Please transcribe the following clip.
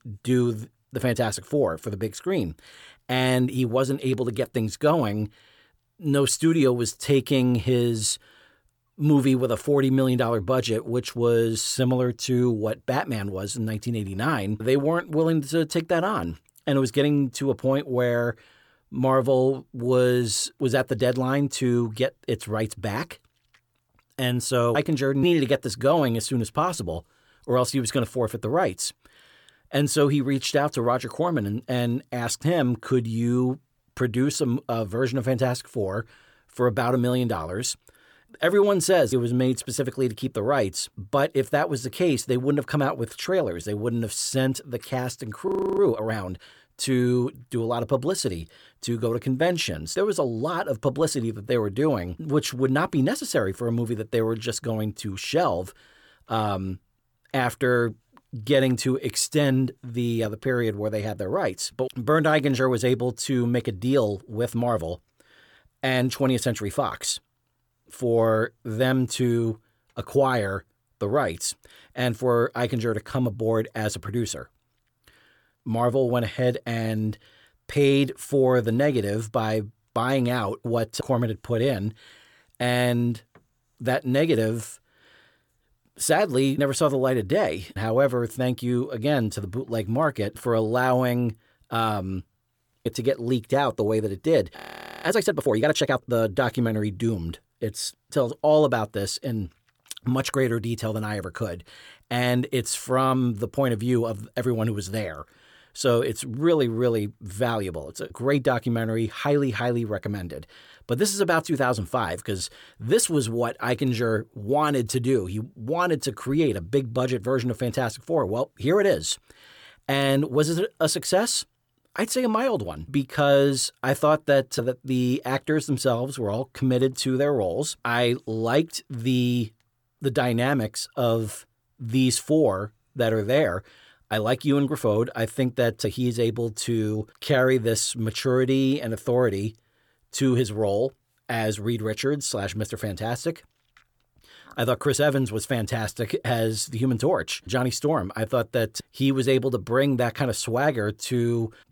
do the fantastic four for the big screen and he wasn't able to get things going no studio was taking his movie with a $40 million budget which was similar to what batman was in 1989 they weren't willing to take that on and it was getting to a point where marvel was, was at the deadline to get its rights back and so eichinger needed to get this going as soon as possible or else he was going to forfeit the rights. and so he reached out to roger corman and, and asked him could you produce a, a version of fantastic four for about a million dollars? everyone says it was made specifically to keep the rights, but if that was the case, they wouldn't have come out with trailers, they wouldn't have sent the cast and crew around. To do a lot of publicity, to go to conventions. There was a lot of publicity that they were doing, which would not be necessary for a movie that they were just going to shelve um, after getting to extend the, uh, the period where they had their rights. But Bernd Eichinger was able to make a deal with Marvel and 20th Century Fox for them to acquire the rights and for Eichinger to come aboard as a producer marvel went ahead and paid for the negative by buying out what corman had put in and that negative sadly never saw the light of day however thank you again to the bootleg market for allowing um, it to get leaked out the way that it did as i said before you got to check out the documentary doomed it tells all about this and much greater detail than I ever could. And it's from the point of view of everyone who was there. So it's really, really valuable. It's a great documentary, highly, highly recommended. But this is about 2005 because this was what Eichinger wanted to do. He wanted to create a big budget version of Fantastic Four. Well, here it is. And was it a success? I'd say a mild one because I thought that the actors themselves were all committed to their roles. I liked the the dynamics of these four that are there i like ewan griffith i think that he's able to carry this maturity and authority to his role as reed richards slash mr fantastic i thought chris evans was fantastic as the human torch johnny storm i thought that he was able to bring that kind of swagger to,